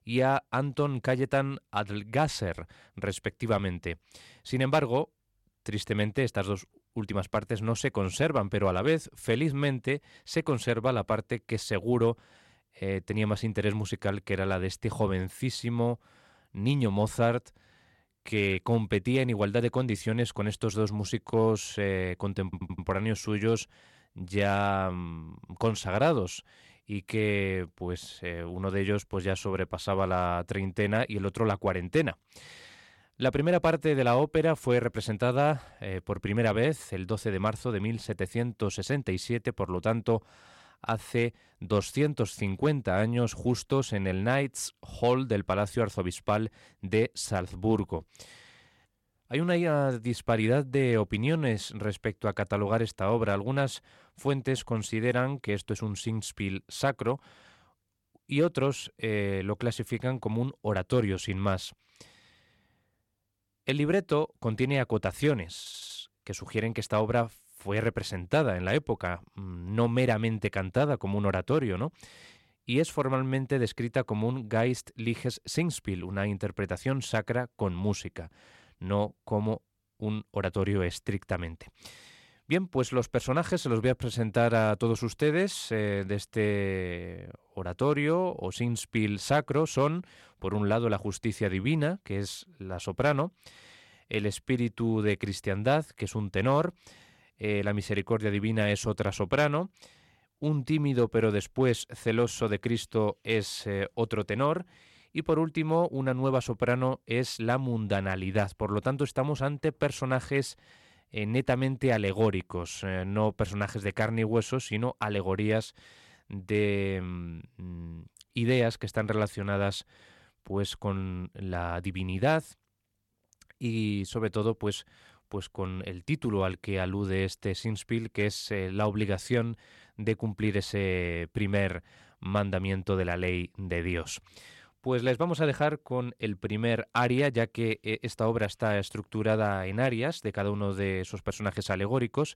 y a Anton Cayetan Adlgasser, respectivamente. Sin embargo, tristemente, estas dos últimas partes no se conservan, pero a la vez, felizmente, se conserva la parte que seguro eh, tenía más interés musical, que era la de este jovencísimo niño Mozart, que competía en igualdad de condiciones con estos dos músicos eh, contemporáneos suyos, ya consagrados y que pues eh, uno de ellos pues ya sobrepasaba la treintena y el otro la cuarentena. La primera parte de la ópera fue representada eh, por primera vez el 12 de marzo de 1767, por lo tanto, hace 250 años justos en el Knights Hall del Palacio Arzobispal de Salzburgo. Hay una disparidad de opiniones respecto a catalogar esta obra. Algunas fuentes consideran que esto es un Singspiel sacro y otros eh, lo clasifican como un oratorio sin más. El libreto contiene acotaciones que sugieren que esta obra fue representada en la época, no meramente cantada como un oratorio, ¿no? Y es formalmente descrita como un Geistliches Singspiel, una interpretación sacra con música. No como un oratorio estrictamente. Bien, pues los personajes se los voy a presentar a todos ustedes eh, de este oratorio o sinspiel sacro: son, por un lado, la justicia divina, que es la soprano, el espíritu de cristiandad, que es un tenor, eh, la misericordia divina es otra soprano un tímido pero después celoso de cristo es eh, otro tenor y por último una nueva soprano es la mundanalidad por lo tanto estamos ante personajes eh, netamente alegóricos eh, no personajes de carne y hueso sino alegorías de mm, ideas que están relacionadas pues con la divinidad y sobre todo pues pues con el título al que alude este Sinspiel, que es eh, la obligación de cumplir ese primer mandamiento de la ley de Dios. Pues les vamos a dejar con el primer área, ya que eh, esta obra está estructurada en áreas de cada uno de sus personajes alegóricos,